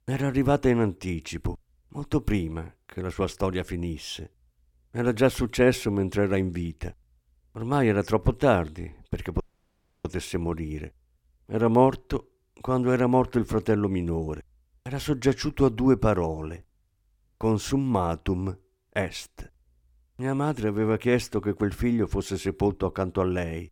era arrivata in anticipo, molto prima che la sua storia finisse. Era già successo mentre era in vita. Ormai era troppo tardi perché potesse morire. Era morto... Quando era morto il fratello minore era soggiacciuto a due parole consummatum est mia madre aveva chiesto che quel figlio fosse sepolto accanto a lei